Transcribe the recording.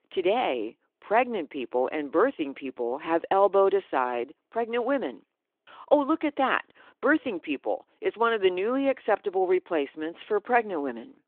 today pregnant people and birthing people have elbowed aside pregnant women oh look at that birthing people is one of the newly acceptable replacements for pregnant women